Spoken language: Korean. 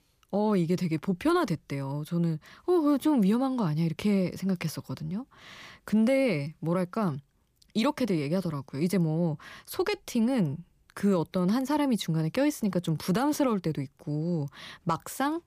어 이게 되게 보편화됐대요. 저는 어, 어그좀 위험한 거 아니야 이렇게 생각했었거든요. 근데 뭐랄까 이렇게도 얘기하더라고요. 이제 뭐 소개팅은 그 어떤 한 사람이 중간에 껴있으니까 좀 부담스러울 때도 있고 막상